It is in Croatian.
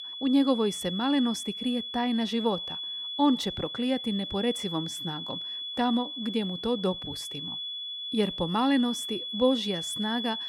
U njegovoj se malenosti krije tajna života. On će proklijati neporecivom snagom, tamo gdje mu to dopustimo jer po malenosti Božja snaga